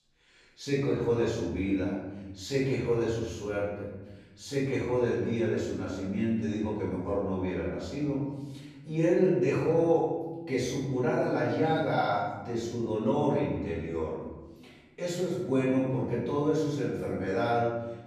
Se quejó de su vida, se quejó de su suerte, se quejó del día de su nacimiento y dijo que mejor no hubiera nacido. Y él dejó que supurara la llaga de su dolor interior. Eso es bueno porque todo eso es enfermedad